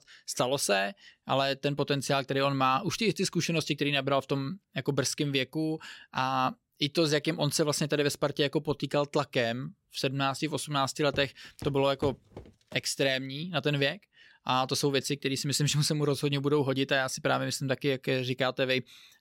stalo se, ale ten potenciál, který on má, už ty, ty zkušenosti, který nabral v tom jako brzkém věku a i to, s jakým on se vlastně tady ve Spartě jako potýkal tlakem v 17, v 18 letech, to bylo jako extrémní na ten věk a to jsou věci, které si myslím, že mu se mu rozhodně budou hodit a já si právě myslím taky, jak říkáte vy,